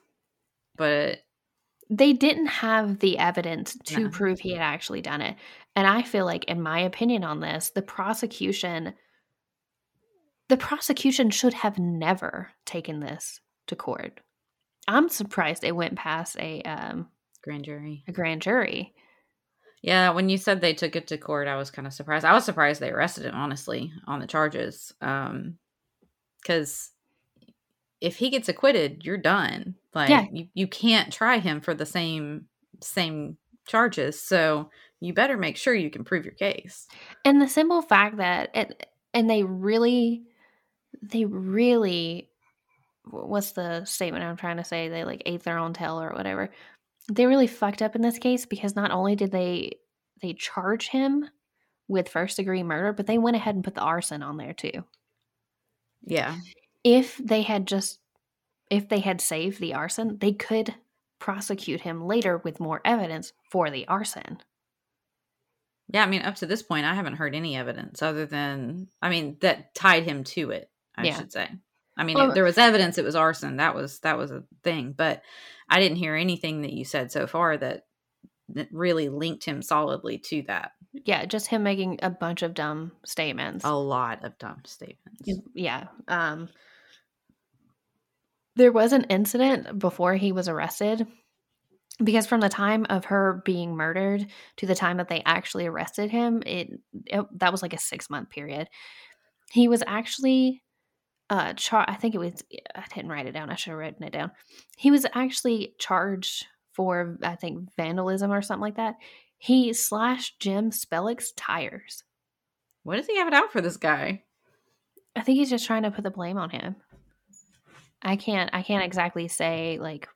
but they didn't have the evidence to yeah. prove he had actually done it and i feel like in my opinion on this the prosecution the prosecution should have never taken this to court i'm surprised it went past a um, grand jury a grand jury yeah when you said they took it to court i was kind of surprised i was surprised they arrested him, honestly on the charges because um, if he gets acquitted, you're done. Like yeah. you, you can't try him for the same, same charges. So you better make sure you can prove your case. And the simple fact that, it, and they really, they really, what's the statement I'm trying to say? They like ate their own tail or whatever. They really fucked up in this case because not only did they, they charge him with first degree murder, but they went ahead and put the arson on there too. Yeah. If they had just if they had saved the arson, they could prosecute him later with more evidence for the arson. Yeah, I mean, up to this point I haven't heard any evidence other than I mean, that tied him to it, I yeah. should say. I mean well, if there was evidence it was arson, that was that was a thing. But I didn't hear anything that you said so far that, that really linked him solidly to that. Yeah, just him making a bunch of dumb statements. A lot of dumb statements. Yeah. Um there was an incident before he was arrested because from the time of her being murdered to the time that they actually arrested him, it, it that was like a six month period. He was actually uh, charged, I think it was, I didn't write it down. I should have written it down. He was actually charged for, I think, vandalism or something like that. He slashed Jim Spellick's tires. What does he have it out for this guy? I think he's just trying to put the blame on him i can't i can't exactly say like